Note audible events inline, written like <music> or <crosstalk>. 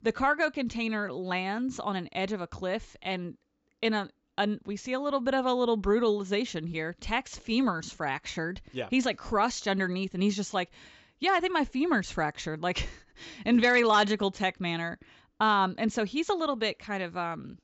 the cargo container lands on an edge of a cliff and in a, a we see a little bit of a little brutalization here tech's femurs fractured yeah he's like crushed underneath and he's just like yeah i think my femurs fractured like <laughs> in very logical tech manner um and so he's a little bit kind of um